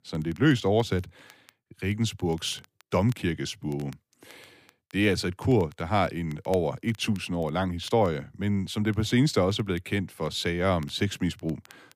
sådan lidt løst oversat, Regensburgs domkirkesbue. Det er altså et kor, der har en over 1000 år lang historie, men som det på seneste er også er blevet kendt for sager om sexmisbrug.